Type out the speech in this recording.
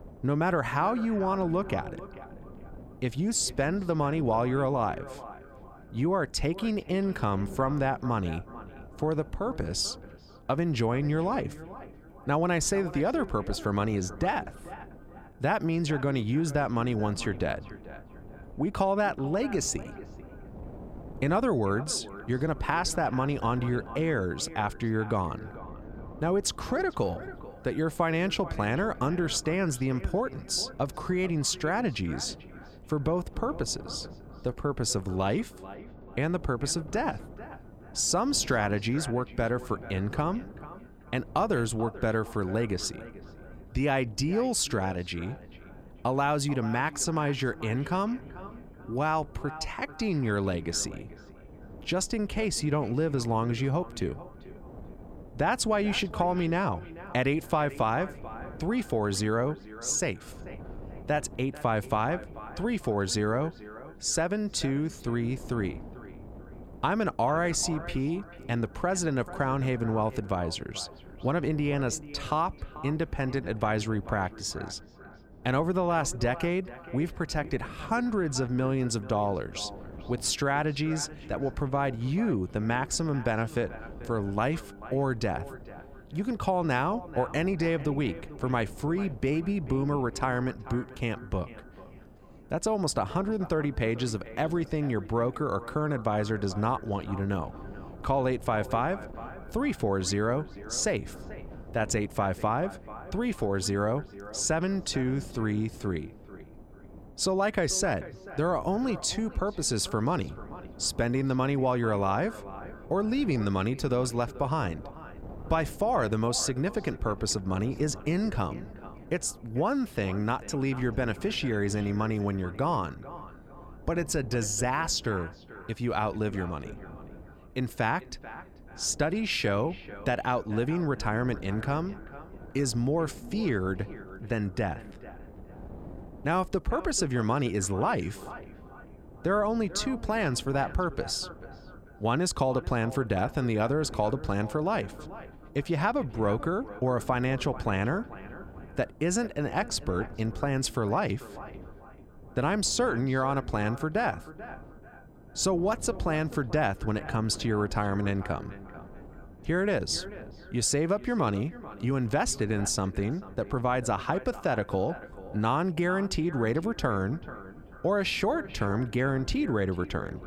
No matter how you want to look at it, if you spend the money while you're alive, you are taking income from that money for the purpose of enjoying your life. Now, when I say that the other purpose for money is death, that means you're going to use that money once you're dead. We call that legacy. In other words, you're going to pass that money on to your heirs after you're gone. Now, it's critical. That your financial planner understands the importance of creating strategies for both purposes the purpose of life and the purpose of death. Some strategies work better for income, and others work better for legacy. The ideal strategy allows you to maximize your income while protecting your legacy just in case you don't live as long as you hope to. That's why you should call me now. At 855 340 SAFE. That's 855 340 7233. I'm an RICP and the president of Crown Haven Wealth Advisors, one of Indiana's top independent advisory practices. And over the last decade, we've protected hundreds of millions of dollars with strategies that will provide you the maximum benefit for life or death. You can call now or any day of the week for my free Baby Boomer Retirement Boot Camp book. That's almost 130 pages of everything your broker or current advisor does not want you to know. Call 855 340 SAFE. That's 855 340 7233. So, like I said, there are only two purposes for money spending the money while you're alive, or leaving the money to those left behind. By far, the most significant purpose of money is income. It's one thing not to leave your beneficiaries any money when you're gone, but it's a disaster if you outlive your money. In fact, studies show that outliving retirement income is more feared than death. Now, if the purpose of your money is life, there are only two plans for that purpose one is called a plan for death, and the other is called a plan for life. If you have a broker or a financial planner that isn't an expert in plans for life, then I'm certain you're on a plan for death. So, what's a plan for death when it comes to your retirement income? Here it is you save up your money, you invest it in something that provides a hypothetical, non guaranteed rate of return, or a short term guaranteed rate of return.